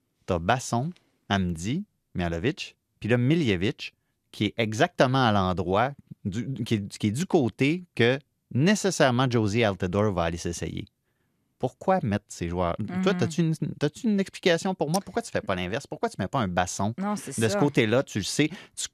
Tu as Basson, Hamdi, Mialovic, puis là Milievich, qui est exactement à l'endroit, du, qui, est, qui est du côté que nécessairement Josie Altador va aller s'essayer. Pourquoi mettre ces joueurs mm-hmm. Toi, tu as une explication pour moi Pourquoi tu ne fais pas l'inverse Pourquoi tu ne mets pas un basson non, c'est De ce ça. côté-là, tu le sais. Tu